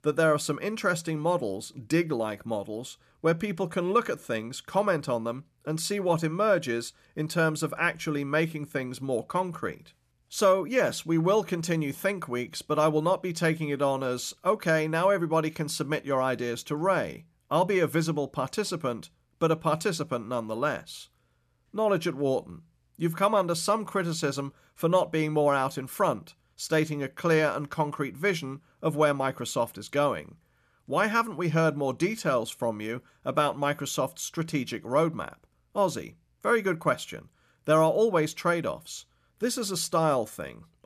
that there are some interesting models, dig like models, where people can look at things, comment on them, and see what emerges in terms of actually making things more concrete. So, yes, we will continue Think Weeks, but I will not be taking it on as, okay, now everybody can submit your ideas to Ray. I'll be a visible participant, but a participant nonetheless. Knowledge at Wharton. You've come under some criticism for not being more out in front, stating a clear and concrete vision of where Microsoft is going. Why haven't we heard more details from you about Microsoft's strategic roadmap? Aussie, very good question. There are always trade-offs. This is a style thing.